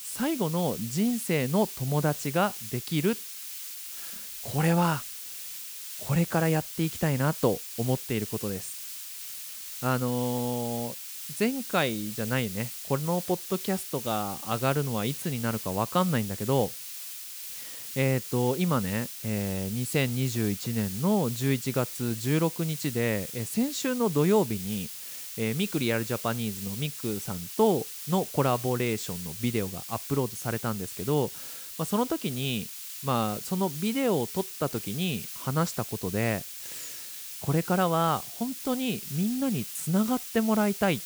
最後の人生の友達ができるこれは。これからやっってていいいきたいなと思っていることです。あのー、前回じゃないねこのポッドキャストが上がるのはいつになるか分かんないんだけどえっと今ね2021年の11月16日で先週の土曜日にミク・リアル・ジャパニーズのミクさんとのコラボレーションのビデオがアップロードされたんですけどまあその時にまあ、そのビデオを撮った時に話したことでこれからは本当にみんなにつながってもらいたい